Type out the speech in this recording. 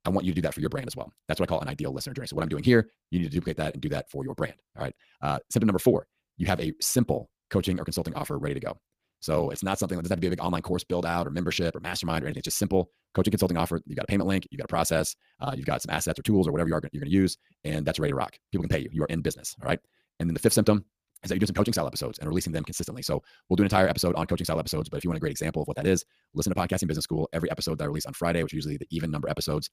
i want you to do that for your brand as well that's what i call an ideal listener journey so what i'm doing here you need to duplicate that and do that for your brand all right uh, symptom number four you have a simple coaching or consulting offer ready to go so it's not something that doesn't have to be a big online course build out or membership or mastermind or anything it's just simple coaching consulting offer you've got a payment link you've got a process uh, you've got some assets or tools or whatever you are gonna, you're going to use, and that's ready to rock. People can pay you. You are in business, all right. And then the fifth symptom is that you're doing some coaching style episodes and are releasing them consistently. So we'll do an entire episode on coaching style episodes. But if you want a great example of what that is, listen to Podcasting Business School. Every episode that I release on Friday, which are usually the even number episodes,